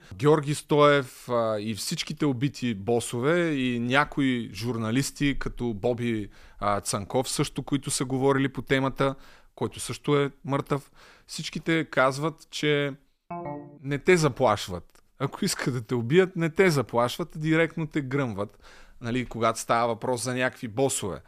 Георги Стоев а, и всичките убити босове и някои журналисти като Боби а, Цанков, също, които са говорили по темата, който също е мъртъв, всичките казват, че не те заплашват. Ако искат да те убият, не те заплашват, а директно те гръмват, нали, когато става въпрос за някакви босове.